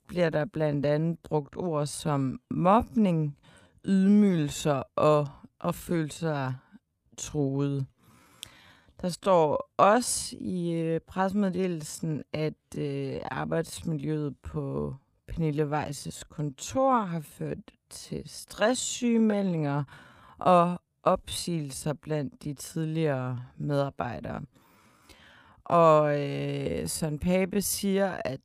bliver der blandt andet brugt ord som mobning, ydmygelser og følelser af troet. Der står også i presmeddelelsen, at arbejdsmiljøet på Pernille Weiss' kontor har ført til stresssygemeldinger og opsigelser blandt de tidligere medarbejdere. Og Søren Pape siger,